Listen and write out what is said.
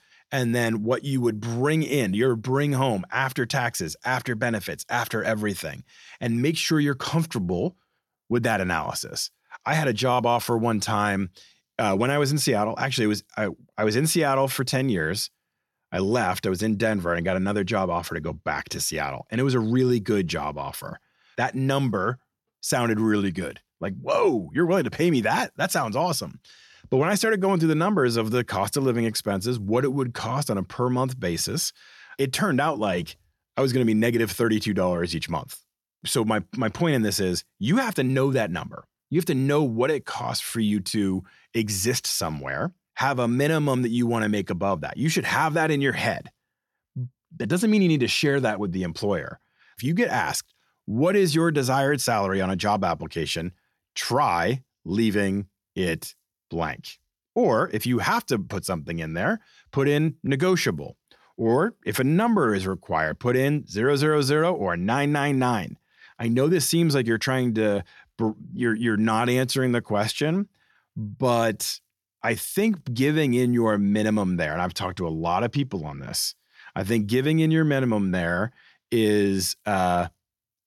and then what you would bring in, your bring home after taxes, after benefits, after everything. And make sure you're comfortable with that analysis. I had a job offer one time uh, when I was in Seattle, actually it was, I, I was in Seattle for 10 years. I left, I was in Denver and got another job offer to go back to Seattle. And it was a really good job offer. That number sounded really good. Like, whoa, you're willing to pay me that? That sounds awesome. But when I started going through the numbers of the cost of living expenses, what it would cost on a per month basis, it turned out like I was gonna be negative $32 each month. So, my, my point in this is you have to know that number. You have to know what it costs for you to exist somewhere, have a minimum that you want to make above that. You should have that in your head. That doesn't mean you need to share that with the employer. If you get asked, what is your desired salary on a job application, try leaving it blank. Or if you have to put something in there, put in negotiable. Or if a number is required, put in 000 or 999. I know this seems like you're trying to you're you're not answering the question, but I think giving in your minimum there and I've talked to a lot of people on this. I think giving in your minimum there is